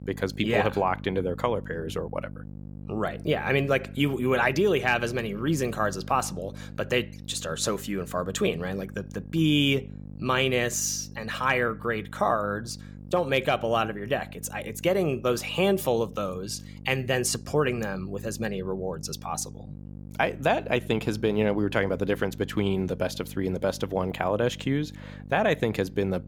because people yeah. have locked into their color pairs or whatever Right. Yeah. I mean, like you, you, would ideally have as many reason cards as possible, but they just are so few and far between, right? Like the, the B minus and higher grade cards don't make up a lot of your deck. It's it's getting those handful of those and then supporting them with as many rewards as possible. I, that I think has been. You know, we were talking about the difference between the best of three and the best of one Kaladesh cues. That I think has been the